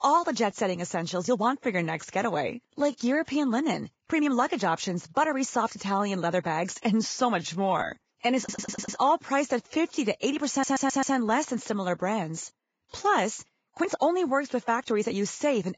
all the jet setting essentials you'll want for your next getaway, like European linen, premium luggage options, buttery soft Italian leather bags, and so much more. And is all priced at 50 to 80% less than similar brands. Plus, Quince only works with factories that use safe and